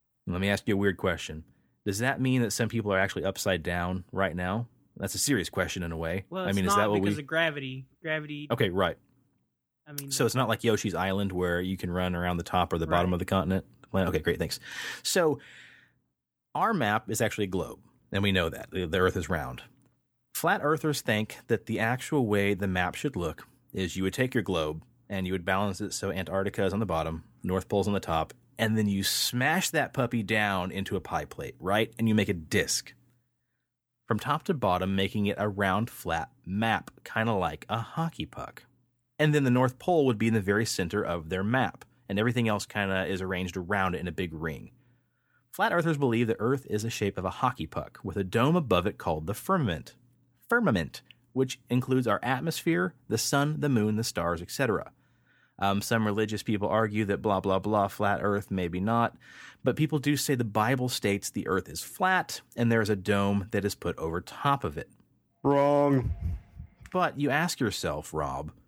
mm-hmm. let me ask you a weird question does that mean that some people are actually upside down right now that's a serious question in a way well, it's i mean not is that because what we... of gravity. gravity okay right i mean so no. it's not like yoshi's island where you can run around the top or the right. bottom of the continent okay great thanks so our map is actually a globe and we know that the earth is round flat earthers think that the actual way the map should look is you would take your globe and you would balance it so Antarctica is on the bottom, North Pole's on the top, and then you smash that puppy down into a pie plate, right? And you make a disc. From top to bottom, making it a round flat map, kinda like a hockey puck. And then the North Pole would be in the very center of their map, and everything else kinda is arranged around it in a big ring. Flat Earthers believe the Earth is a shape of a hockey puck, with a dome above it called the firmament. Firmament, which includes our atmosphere, the sun, the moon, the stars, etc. Um some religious people argue that blah blah blah flat earth maybe not, but people do say the Bible states the earth is flat, and there is a dome that is put over top of it. wrong, but you ask yourself, Rob,